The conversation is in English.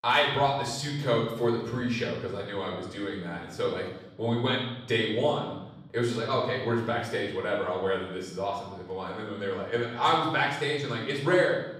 I had brought the suit coat for the pre show because I knew I was doing that, and so like when we went day one, it was just like oh, okay, we're just backstage, whatever. I'll wear the This is awesome. And, blah, blah, blah. and then when they were like, and I was backstage, and like it's rare